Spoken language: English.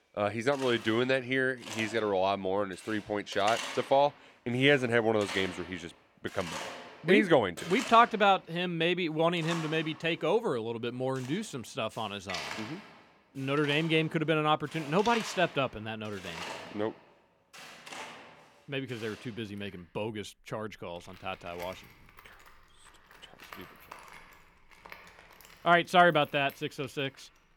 Uh, he's not really doing that here. He's got a lot more on his three-point shot to fall, and he hasn't had one of those games where he's just become money. We've, He's going to. We've talked about him maybe wanting him to maybe take over a little bit more and do some stuff on his own. Mm-hmm. Notre Dame game could have been an opportunity. Nobody stepped up in that Notre Dame game. Nope. Maybe because they were too busy making bogus charge calls on Tatai Washington. God, stupid, stupid charge calls. All right. Sorry about that, 606.